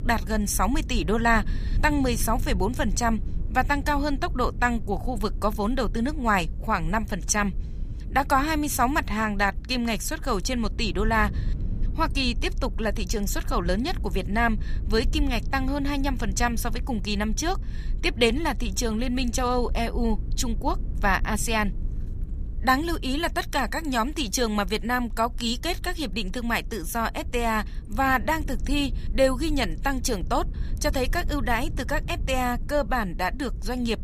đạt gần 60 tỷ đô la, tăng 16,4% và tăng cao hơn tốc độ tăng của khu vực có vốn đầu tư nước ngoài khoảng 5%. Đã có 26 mặt hàng đạt kim ngạch xuất khẩu trên 1 tỷ đô la. Hoa Kỳ tiếp tục là thị trường xuất khẩu lớn nhất của Việt Nam với kim ngạch tăng hơn 25% so với cùng kỳ năm trước, tiếp đến là thị trường Liên minh châu Âu EU, Trung Quốc và ASEAN đáng lưu ý là tất cả các nhóm thị trường mà việt nam có ký kết các hiệp định thương mại tự do fta và đang thực thi đều ghi nhận tăng trưởng tốt cho thấy các ưu đãi từ các fta cơ bản đã được doanh nghiệp